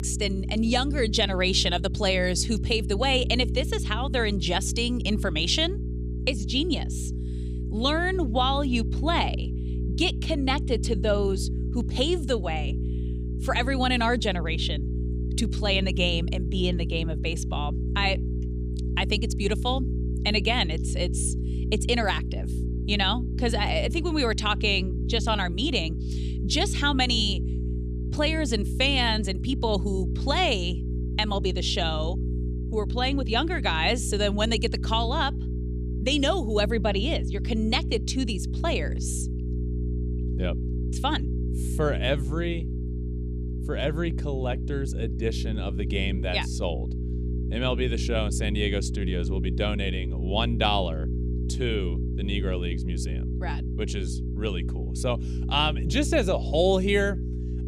and and younger generation of the players who paved the way, and if this is how they're ingesting information, it's genius. Learn while you play. Get connected to those who paved the way for everyone in our generation to play in the game and be in the game of baseball. I I think it's beautiful, and again, it's it's it's interactive. You know, because I, I think when we were talking just on our meeting, just how many. Players and fans and people who play MLB The Show, who are playing with younger guys, so then when they get the call up, they know who everybody is. You're connected to these players. Yep, it's fun. For every, for every collector's edition of the game that's yeah. sold, MLB The Show and San Diego Studios will be donating one dollar to the Negro Leagues Museum. Rad. which is really cool. So, um, just as a whole here.